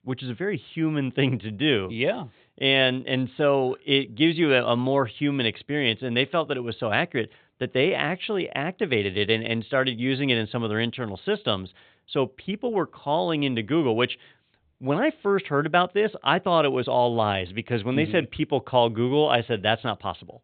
which is a very human thing to do yeah and and so it gives you a, a more human experience and they felt that it was so accurate that they actually activated it and, and started using it in some of their internal systems so people were calling into google which when I first heard about this, I thought it was all lies because when mm-hmm. they said people call Google, I said that's not possible.